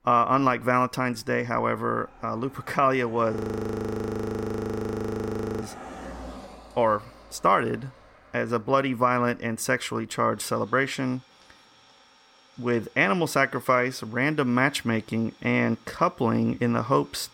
Uh, unlike Valentine's Day, however, uh, Lupercalia was, or started, as a bloody, violent, and sexually charged celebration with animal sacrifice, random matchmaking, and coupling in the hopes